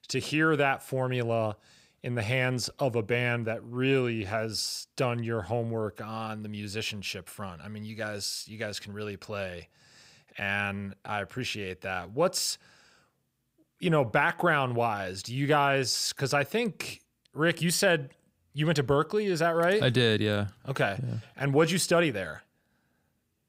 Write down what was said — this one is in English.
to hear that formula in the hands of a band that really has done your homework on the musicianship front, I mean, you guys—you guys can really play, and I appreciate that. What's, you know, background-wise, do you guys? Because I think Rick, you said you went to Berkeley, is that right? I did, yeah. Okay, yeah. and what'd you study there?